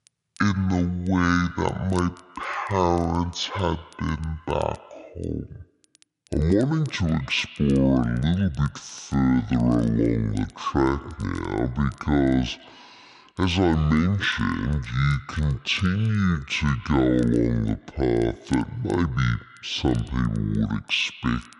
in the way that my parents had been back home. I'm wanting to explore a little bit further along the track now because, as I mentioned, you continue to go along the path that maybe some people would